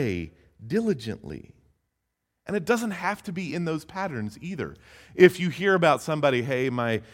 diligently and it doesn't have to be in those patterns either if you hear about somebody hey my